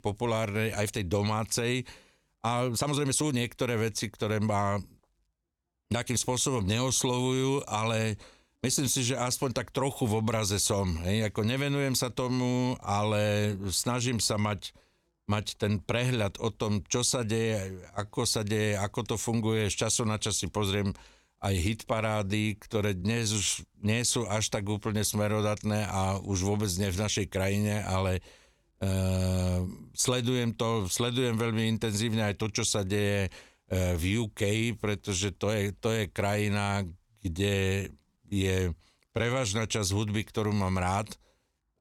populárnej, aj v tej domácej. A samozrejme sú niektoré veci, ktoré ma nejakým spôsobom neoslovujú, ale... Myslím si, že aspoň tak trochu v obraze som. Hej? Ako nevenujem sa tomu, ale snažím sa mať, mať ten prehľad o tom, čo sa deje, ako sa deje, ako to funguje. Z času na čas si pozriem aj hit parády, ktoré dnes už nie sú až tak úplne smerodatné a už vôbec nie v našej krajine, ale uh, sledujem to sledujem veľmi intenzívne aj to, čo sa deje uh, v UK, pretože to je, to je krajina, kde je prevažná časť hudby, ktorú mám rád